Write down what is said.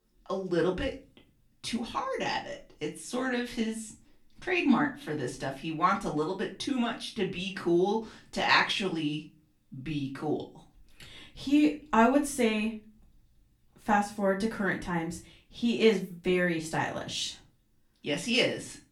a little bit too hard at it. It's sort of his trademark for this stuff. He wants a little bit too much to be cool to actually be cool. He, I would say, fast forward to current times. He is very stylish. Yes, he is.